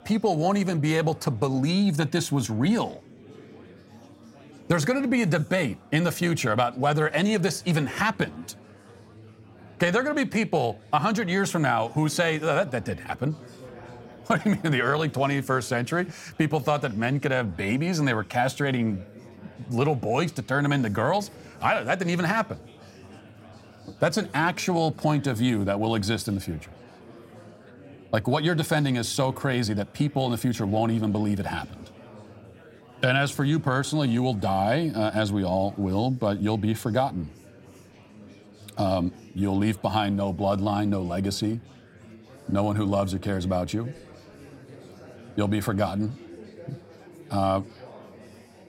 people won't even be able to believe that this was real. There's going to be a debate in the future about whether any of this even happened. Okay, there are going to be people 100 years from now who say that, that didn't happen. What do you mean? In the early 21st century, people thought that men could have babies and they were castrating little boys to turn them into girls. I don't, That didn't even happen. That's an actual point of view that will exist in the future. Like what you're defending is so crazy that people in the future won't even believe it happened. And as for you personally, you will die, uh, as we all will, but you'll be forgotten. Um, you'll leave behind no bloodline, no legacy, no one who loves or cares about you. You'll be forgotten. Uh,